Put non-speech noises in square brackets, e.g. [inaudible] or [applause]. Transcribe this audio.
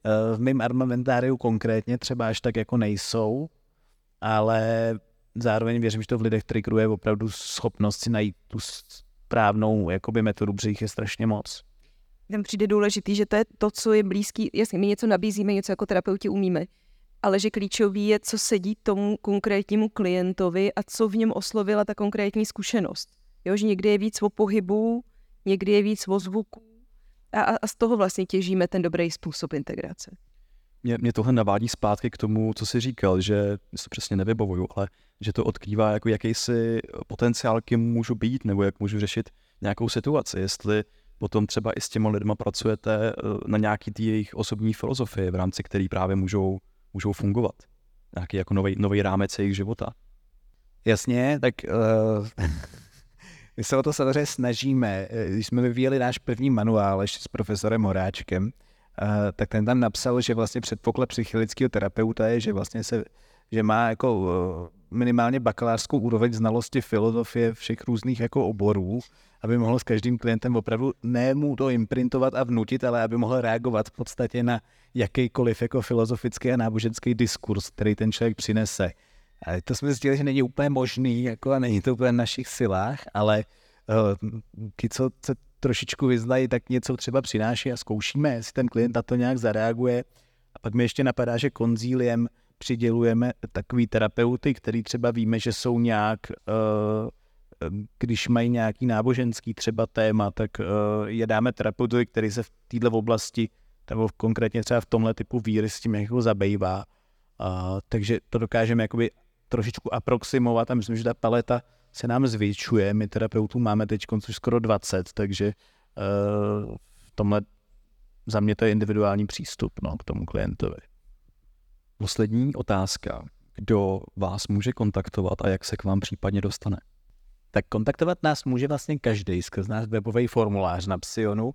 v mém armamentáriu konkrétně třeba až tak jako nejsou, ale zároveň věřím, že to v lidech který kruje opravdu schopnost si najít tu správnou jakoby metodu, protože jich je strašně moc. Tam přijde důležitý, že to je to, co je blízký, jestli my něco nabízíme, něco jako terapeuti umíme, ale že klíčový je, co sedí tomu konkrétnímu klientovi a co v něm oslovila ta konkrétní zkušenost. Jo, že někdy je víc o pohybu, někdy je víc o zvuku a, a z toho vlastně těžíme ten dobrý způsob integrace. Mě, mě, tohle navádí zpátky k tomu, co jsi říkal, že se přesně nevybavuju, ale že to odkrývá jako jakýsi potenciál, kým můžu být nebo jak můžu řešit nějakou situaci, jestli potom třeba i s těma lidma pracujete na nějaký tý jejich osobní filozofii, v rámci který právě můžou můžou fungovat. Nějaký jako nový rámec jejich života. Jasně, tak uh, [laughs] se o to samozřejmě snažíme. Když jsme vyvíjeli náš první manuál ještě s profesorem Horáčkem, uh, tak ten tam napsal, že vlastně předpoklad psychilického terapeuta je, že vlastně se, že má jako... Uh, minimálně bakalářskou úroveň znalosti filozofie všech různých jako oborů, aby mohl s každým klientem opravdu nemů to imprintovat a vnutit, ale aby mohl reagovat v podstatě na jakýkoliv jako filozofický a náboženský diskurs, který ten člověk přinese. Ale to jsme zjistili, že není úplně možný jako a není to úplně v našich silách, ale ty, se trošičku vyznají, tak něco třeba přináší a zkoušíme, jestli ten klient na to nějak zareaguje. A pak mi ještě napadá, že konzílem přidělujeme takový terapeuty, který třeba víme, že jsou nějak, když mají nějaký náboženský třeba téma, tak je dáme terapeutovi, který se v této oblasti, nebo konkrétně třeba v tomhle typu víry s tím jako zabývá. Takže to dokážeme trošičku aproximovat a myslím, že ta paleta se nám zvětšuje. My terapeutů máme teď konců skoro 20, takže v tomhle za mě to je individuální přístup no, k tomu klientovi. Poslední otázka. Kdo vás může kontaktovat a jak se k vám případně dostane? Tak kontaktovat nás může vlastně každý, skrz nás webový formulář na Psionu.